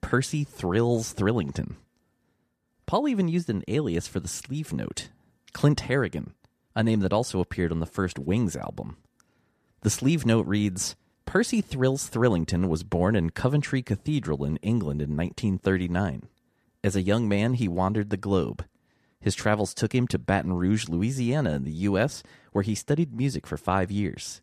Percy Thrills Thrillington. Paul even used an alias for the sleeve note Clint Harrigan, a name that also appeared on the first Wings album. The sleeve note reads Percy Thrills Thrillington was born in Coventry Cathedral in England in 1939. As a young man, he wandered the globe. His travels took him to Baton Rouge, Louisiana, in the U.S., where he studied music for five years.